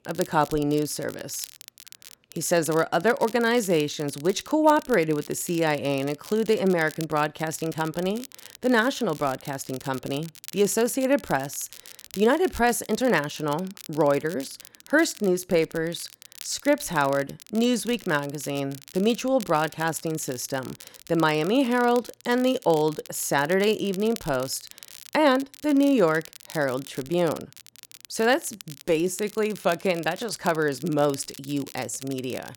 of the Copley News Service. He says there were other organizations which cooperated with the CIA and include the American Broadcasting Company, the National Broadcasting Company, the Associated Press, the United Press International, Reuters, Hearst Newspapers. Scripps Howard, Newsweek Magazine, the Mutual Broadcasting System, the Miami Herald, and the old Saturday Evening Post, and the New York Herald Tribune. So that's basically fucking, that just covers most US media.